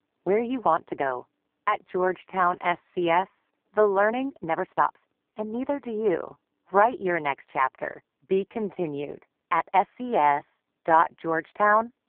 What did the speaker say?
where you want to go. At Georgetown SCS, the learning never stops, and neither do you. Write your next chapter. Be continued at